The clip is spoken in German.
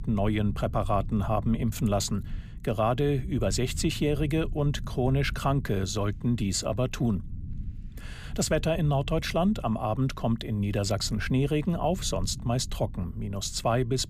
neuen Präparaten haben impfen lassen. Gerade über 60-Jährige und chronisch Kranke sollten dies aber tun. Das Wetter in Norddeutschland. Am Abend kommt in Niedersachsen Schneeregen auf, sonst meist trocken, minus zwei bis